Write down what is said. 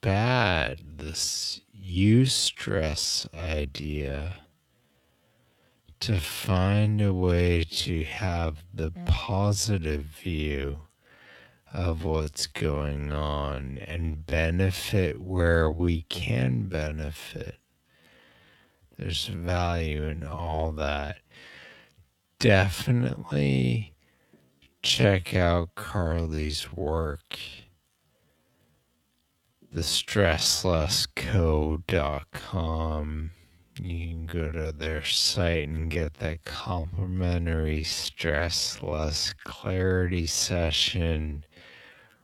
bad, this you stress idea, to find a way to have the positive view of what's going on and benefit where we can benefit. There's value in all that. Definitely check out Carly's work. The stresslessco.com you can go to their site and get that complimentary stressless clarity session